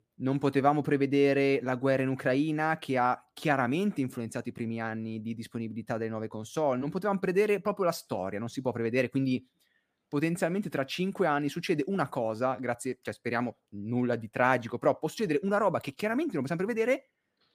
Non potevamo prevedere la guerra in Ucraina che ha chiaramente influenzato i primi anni di disponibilità delle nuove console. Non potevamo prevedere proprio la storia. Non si può prevedere, quindi potenzialmente tra cinque anni succede una cosa. Grazie, cioè, speriamo nulla di tragico, però può succedere una roba che chiaramente non possiamo prevedere.